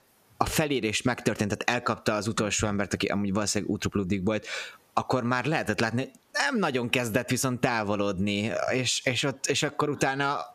a felérés megtörtént, tehát elkapta az utolsó embert, aki amúgy valószínűleg útrupludik volt, akkor már lehetett látni, nem nagyon kezdett viszont távolodni, és, és, ott, és akkor utána